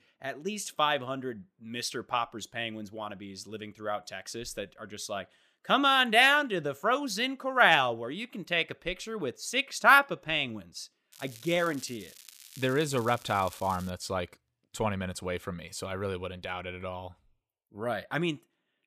at least 500 mr poppers penguins wannabes living throughout texas that are just like come on down to the frozen corral where you can take a picture with six type of penguins i guarantee it there is a reptile farm that's like 20 minutes away from me so i really wouldn't doubt it at all right i mean